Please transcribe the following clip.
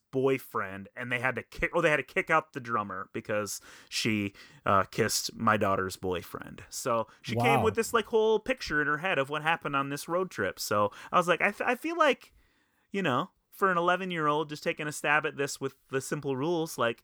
boyfriend, and they had to kick. or oh, they had to kick out the drummer because she uh kissed my daughter's boyfriend. So she wow. came with this like whole picture in her head of what happened on this road trip. So I was like, I, th- I feel like, you know, for an 11 year old just taking a stab at this with the simple rules, like